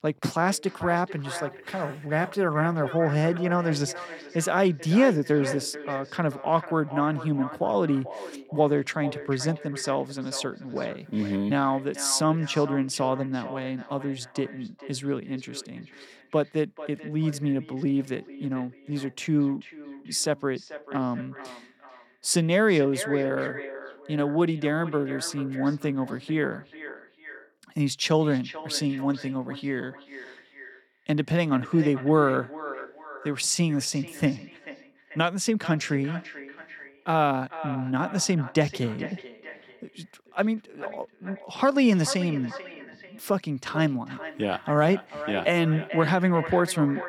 like plastic wrap and just like kind of wrapped it around their whole head. You know, there's this, this idea that there's this uh, kind of awkward non-human quality while they're trying to present themselves in a certain way. Mm-hmm. Now that some children saw them that way and others didn't is really interesting. But that it leads me to believe that, you know, these are two separate um, scenarios where, you know, Woody Derenberger is seeing one thing over here. And These children are seeing one thing over here. And depending on who they were, they were seeing the same thing. Not in the same country, uh, not in the same decade. I mean, hardly in the same fucking timeline. Yeah. All right. Yeah. And we're having reports from